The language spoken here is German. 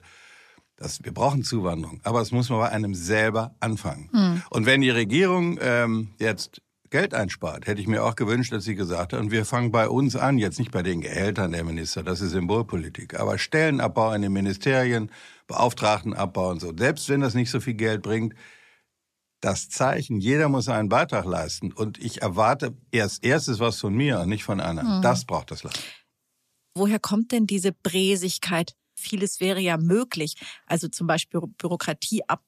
das, wir brauchen Zuwanderung. Aber das muss man bei einem selber anfangen. Hm. Und wenn die Regierung ähm, jetzt... Geld einspart, hätte ich mir auch gewünscht, dass sie gesagt hat. Und wir fangen bei uns an, jetzt nicht bei den Gehältern der Minister. Das ist Symbolpolitik. Aber Stellenabbau in den Ministerien, Beauftragtenabbau und so. Selbst wenn das nicht so viel Geld bringt, das Zeichen. Jeder muss einen Beitrag leisten. Und ich erwarte erst erstes was von mir und nicht von anderen. Hm. Das braucht das Land. Woher kommt denn diese Bresigkeit? Vieles wäre ja möglich, also zum Beispiel